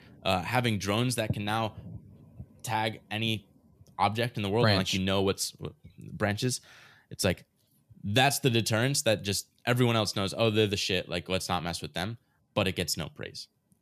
uh, having drones that can now tag any object in the world and like you know what's what branches it's like that's the deterrence that just everyone else knows oh they're the shit like let's not mess with them but it gets no praise